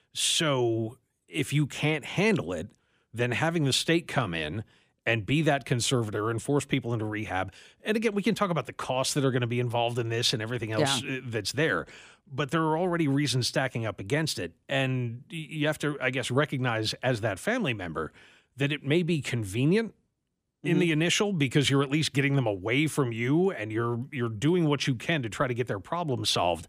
So if you can't handle it, then having the state come in and be that conservator and force people into rehab and again we can talk about the costs that are going to be involved in this and everything else yeah. that's there but there are already reasons stacking up against it and you have to i guess recognize as that family member that it may be convenient mm-hmm. in the initial because you're at least getting them away from you and you're you're doing what you can to try to get their problem solved